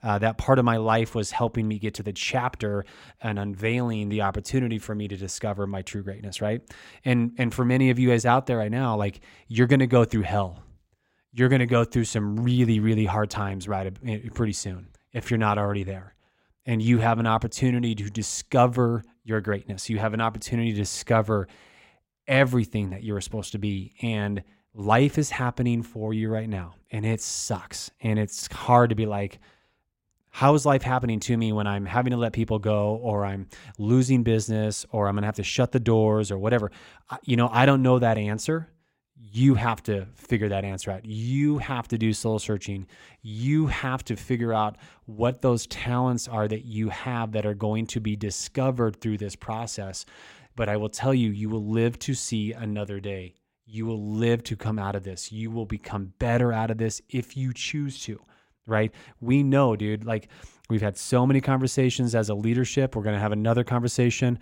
Uh, that part of my life was helping me get to the chapter and unveiling the opportunity for me to discover my true greatness, right? And and for many of you guys out there right now, like you're going to go through hell, you're going to go through some really really hard times right pretty soon if you're not already there, and you have an opportunity to discover your greatness you have an opportunity to discover everything that you're supposed to be and life is happening for you right now and it sucks and it's hard to be like how is life happening to me when i'm having to let people go or i'm losing business or i'm going to have to shut the doors or whatever you know i don't know that answer you have to figure that answer out. You have to do soul searching. You have to figure out what those talents are that you have that are going to be discovered through this process. But I will tell you, you will live to see another day. You will live to come out of this. You will become better out of this if you choose to, right? We know, dude. Like, We've had so many conversations as a leadership. We're going to have another conversation